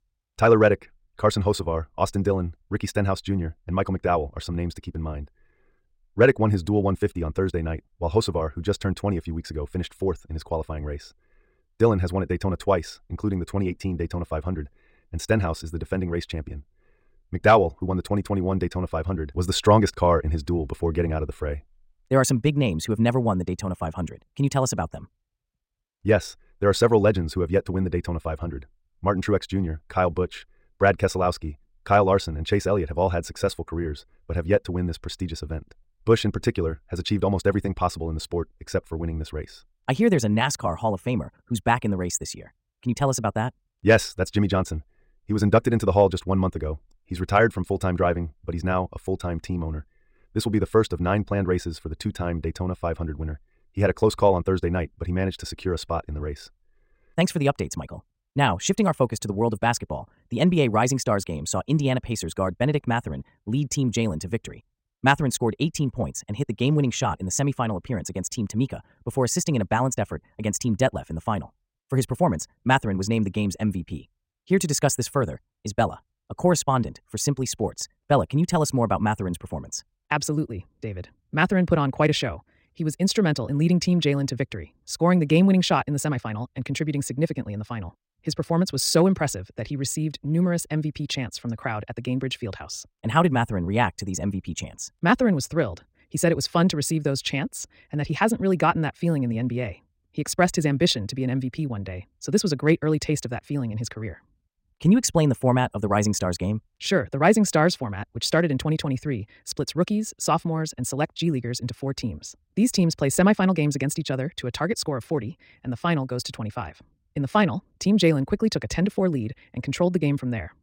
Tyler Reddick, Carson Hosevar, Austin Dillon, Ricky Stenhouse Jr., and Michael McDowell are some names to keep in mind. Redick won his duel 150 on Thursday night, while Hosevar, who just turned 20 a few weeks ago, finished fourth in his qualifying race. Dylan has won at Daytona twice, including the 2018 Daytona 500, and Stenhouse is the defending race champion. McDowell, who won the 2021 Daytona 500, was the strongest car in his duel before getting out of the fray. There are some big names who have never won the Daytona 500. Can you tell us about them? Yes, there are several legends who have yet to win the Daytona 500. Martin Truex Jr., Kyle Butch, Brad Keselowski, Kyle Larson, and Chase Elliott have all had successful careers, but have yet to win this prestigious event. Bush, in particular, has achieved almost everything possible in the sport except for winning this race. I hear there's a NASCAR Hall of Famer who's back in the race this year. Can you tell us about that? Yes, that's Jimmy Johnson. He was inducted into the hall just one month ago. He's retired from full time driving, but he's now a full time team owner. This will be the first of nine planned races for the two time Daytona 500 winner. He had a close call on Thursday night, but he managed to secure a spot in the race. Thanks for the updates, Michael. Now, shifting our focus to the world of basketball, the NBA Rising Stars game saw Indiana Pacers guard Benedict Matherin lead Team Jalen to victory. Matherin scored 18 points and hit the game-winning shot in the semifinal appearance against Team Tamika, before assisting in a balanced effort against Team Detlef in the final. For his performance, Matherin was named the game's MVP. Here to discuss this further is Bella, a correspondent for Simply Sports. Bella, can you tell us more about Matherin's performance? Absolutely, David. Matherin put on quite a show. He was instrumental in leading Team Jalen to victory. Scoring the game winning shot in the semifinal and contributing significantly in the final. His performance was so impressive that he received numerous MVP chants from the crowd at the Gainbridge Fieldhouse. And how did Matherin react to these MVP chants? Matherin was thrilled. He said it was fun to receive those chants and that he hasn't really gotten that feeling in the NBA. He expressed his ambition to be an MVP one day, so this was a great early taste of that feeling in his career. Can you explain the format of the Rising Stars game? Sure. The Rising Stars format, which started in 2023, splits rookies, sophomores, and select G Leaguers into four teams. These teams play semifinal games against each other to a target score of 40, and the final goes to 25. In the final, Team Jalen quickly took a 10 4 lead and controlled the game from there,